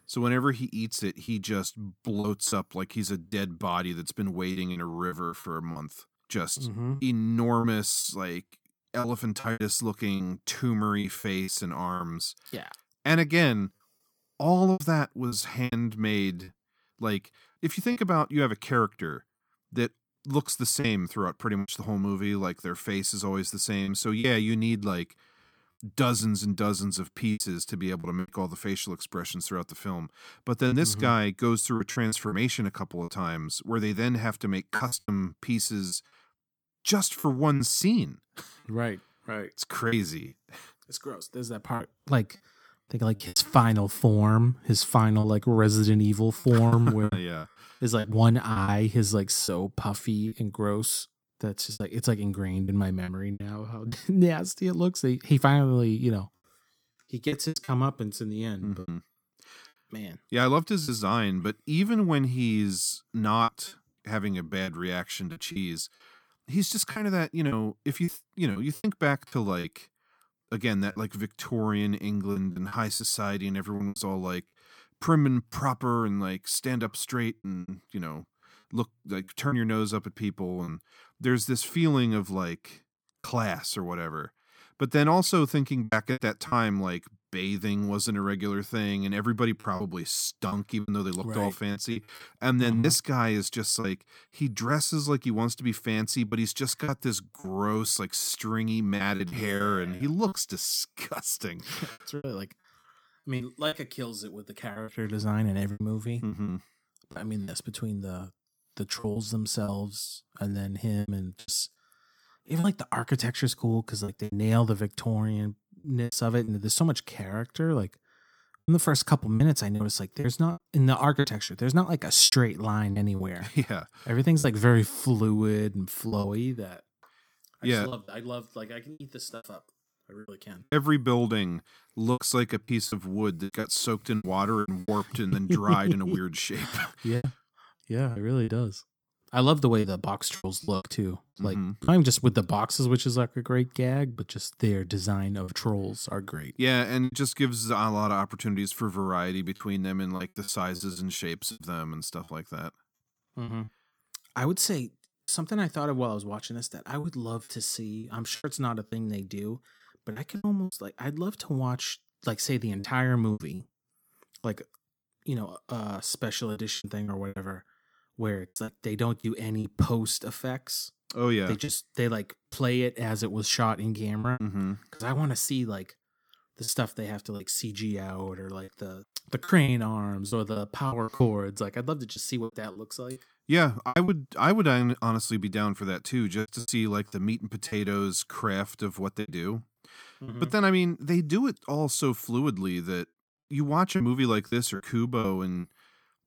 So whenever he eats it, he just bloats up like he's a dead body that's been waiting in a river for a month. Just mm-hmm. enormous like Elephantitis-looking, tumory face and arms. Yeah, and again, all of that was handmade. Like, if you think about, you have a character that looks the same throughout pretty much the whole movie. Like, their face is always the same. So, yeah, you need like dozens and dozens of pieces to be able to make all the facial expressions throughout the film. But then this mm-hmm. guy goes through a transformation a couple of times, where they then have to make custom pieces just for one scene. Right, right. It's crazy. It's gross. There's that part. Like, I think, of like, his final form, his final, like, Resident Evil form, where, yeah, is like one eye, is like, so puffy and gross. That's just like, it's like ingrained in my memory now, how nasty it looks. He finally, you know, he gets his comeuppance in the end. Mm-hmm. Man. Yeah, I loved his design, but even when he's not having a bad reaction to cheese, He's just kind of that, you know. If you, th- you know, you think back to like, again, that like Victorian England and high society, and everyone was all like prim and proper and like stand up straight and, you know, look like turn your nose up at people. And there's this feeling of like class or whatever. But then also thinking back at that time, like, Bathing wasn't a regular thing, and everybody probably stunk, even though they looked right. all fancy. And then uh-huh. this guy is just like he dresses like he wants to be fancy, but he's just got this gross, like stringy, matted hair, yeah. and he looks disgusting. Yeah, it's really like, I mean, Leica kills it with the character design in every movie. Mm-hmm. But I mean, this between the the trolls themselves, and then him, and just even like the architecture is cool because like they nail the Victorian. Of it, and there's so much character. Like, in the first couple minutes, I noticed like there's not in the architecture, there's not like a straight line anywhere. Yeah, everything's like very fluid and flowy. That I yeah. just loved, I loved, like, I can eat this stuff up. I really can. Every building looks like a piece of wood that got soaked in water and warped and then dried in a weird shape. Yeah, yeah, it really does. I love the way the box trolls look too. Like, Mm -hmm. not even just with the boxes, which is like a great gag, but just their design of trolls are great. Yeah. And it just gives a lot of opportunities for variety between them and like the sizes and shapes of them and stuff like that. Mm -hmm. I would say something I thought of while I was watching this that I would love to see. I'm sure it's not a thing they do, but I could almost like, I'd love to watch like, say, the entire movie, like, you know, a special edition thing or whatever. Where it's like they don't do any post effects. Oh yeah, they just they like play it as it was shot in camera. Because mm-hmm. I want to see like the stuff they have to like CG out or like the the crane arms or the power cords. Like I'd love to just see what that looks like. Yeah, I would. I would honestly be down for that too, just to see like the meat and potatoes craft of what they do. Mm-hmm. But then I mean, they do it all so fluidly that you watch a movie like this or Kubo and